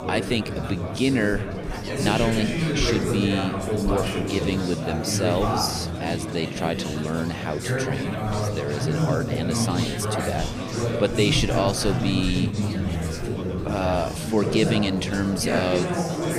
I think a beginner not only should be more forgiving with themselves as they try to learn how to train, because there is an art and a science to that, but they should also be uh, forgiving in terms of th-